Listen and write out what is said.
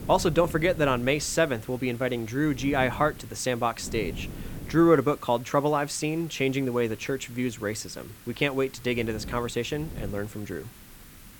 also don't forget that on may 7th we'll be inviting drew gi hart to the sandbox stage drew wrote a book called trouble i've seen changing the way the church views racism we can't wait to dig into this conversation and learn from drew